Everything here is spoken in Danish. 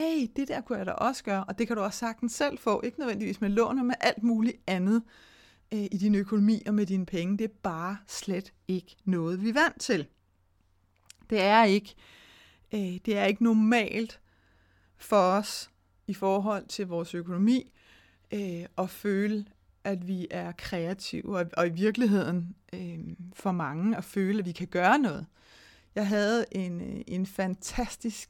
det der kunne jeg da også gøre, og det kan du også sagtens selv få, ikke nødvendigvis med lån, men med alt muligt andet øh, i din økonomi og med dine penge. Det er bare slet ikke noget, vi er vant til. Det er ikke, øh, det er ikke normalt for os i forhold til vores økonomi øh, at føle, at vi er kreative og i virkeligheden øh, for mange at føle, at vi kan gøre noget. Jeg havde en, en fantastisk